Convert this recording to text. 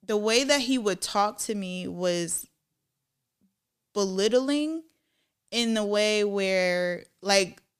the way that he would talk to me was belittling in the way where like